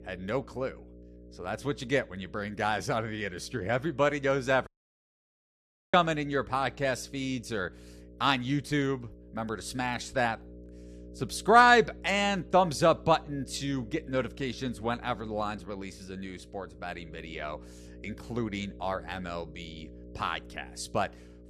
had no clue. So that's what you get when you bring guys out of the industry. Everybody knows everybody, coming in your podcast feeds or on YouTube. Remember to smash that subscribe and thumbs up button to get notifications whenever the lines releases a new sports betting video, including our MLB podcast. But.